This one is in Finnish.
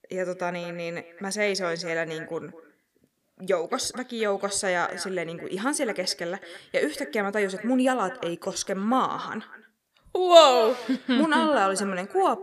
Ja tota, niin, niin mä seisoin siellä niin kuin Joukossa, väkijoukossa ja niin kuin ihan siellä keskellä. Ja yhtäkkiä mä tajusin, että mun jalat ei koske maahan. Wow! Mun alla oli semmoinen